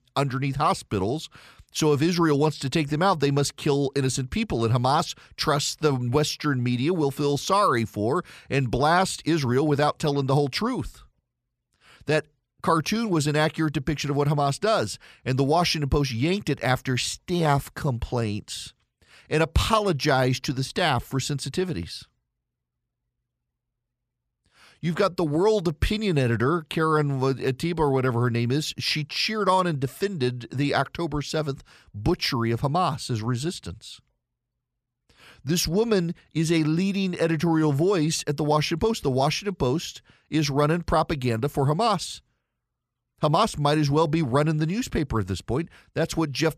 underneath hospitals so if israel wants to take them out they must kill innocent people and hamas trusts the western media will feel sorry for and blast israel without telling the whole truth that Cartoon was an accurate depiction of what Hamas does, and the Washington Post yanked it after staff complaints and apologized to the staff for sensitivities. You've got the world opinion editor, Karen Atiba, or whatever her name is, she cheered on and defended the October 7th butchery of Hamas as resistance. This woman is a leading editorial voice at the Washington Post. The Washington Post is running propaganda for Hamas. Hamas might as well be running the newspaper at this point. That's what Jeff